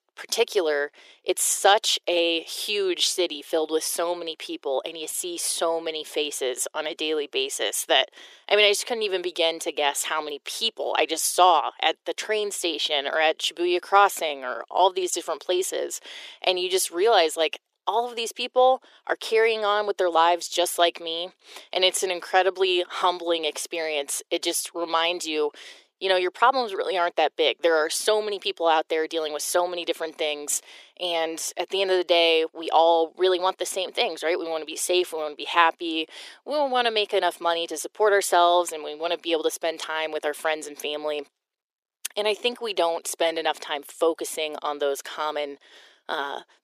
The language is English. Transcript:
Particular, it's such a huge city filled with so many people, and you see so many faces on a daily basis. That I mean, I just couldn't even begin to guess how many people I just saw at the train station or at Shibuya Crossing or all these different places. And you just realize, like, all of these people are carrying on with their lives just like me. And it's an incredibly humbling experience. It just reminds you you know your problems really aren't that big there are so many people out there dealing with so many different things and at the end of the day we all really want the same things right we want to be safe we want to be happy we want to make enough money to support ourselves and we want to be able to spend time with our friends and family and i think we don't spend enough time focusing on those common uh,